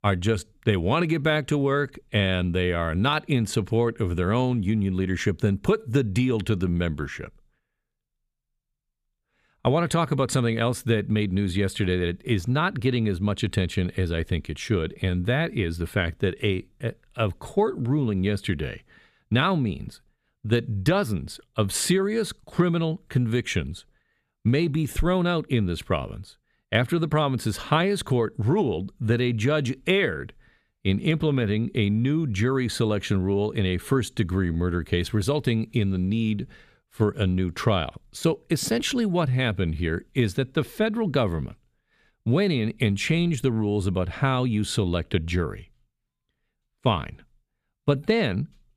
are just, they want to get back to work and they are not in support of their own union leadership, then put the deal to the membership. I want to talk about something else that made news yesterday that is not getting as much attention as I think it should, and that is the fact that a, a court ruling yesterday now means that dozens of serious criminal convictions may be thrown out in this province after the province's highest court ruled that a judge erred in implementing a new jury selection rule in a first degree murder case, resulting in the need. For a new trial. So essentially, what happened here is that the federal government went in and changed the rules about how you select a jury. Fine. But then